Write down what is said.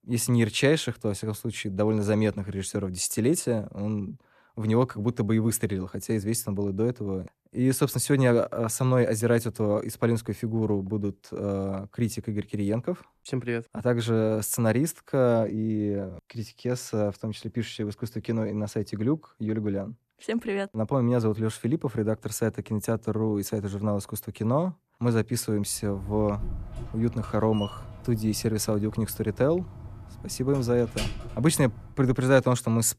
если не ярчайших, то, во всяком случае, довольно заметных режиссеров десятилетия, он в него как будто бы и выстрелил, хотя известно было и до этого. И, собственно, сегодня со мной озирать эту исполинскую фигуру будут э, критик Игорь Кириенков. Всем привет. А также сценаристка и критикесса, в том числе пишущая в искусстве кино» и на сайте «Глюк» Юлия Гулян. Всем привет. Напомню, меня зовут Леша Филиппов, редактор сайта «Кинотеатр.ру» и сайта журнала «Искусство кино». Мы записываемся в уютных хоромах студии сервиса аудиокниг «Storytel». Спасибо им за это. Обычно я предупреждаю о том, что мы